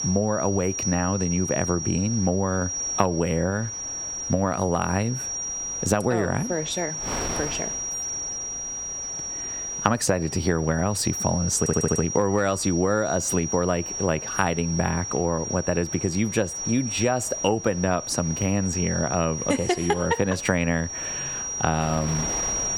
more awake now than you've ever been more aware more alive is that where oh, you're at for sure for sure i'm excited to hear where else you've fallen asleep or where else you were asleep or like like hiding back or what that is because you've just you just opened up some cans here of okay so you were a fitness trainer um